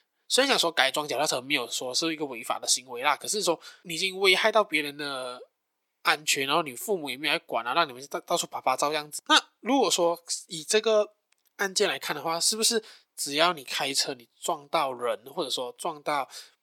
虽然想说改装脚踏车没有说是一个违法的行为啦，可是说你已经危害到别人的安全，然后你父母也没有管啊，让你们到到处爬爬照样子。那如果说以这个案件来看的话，是不是？只要你开车，你撞到人，或者说撞到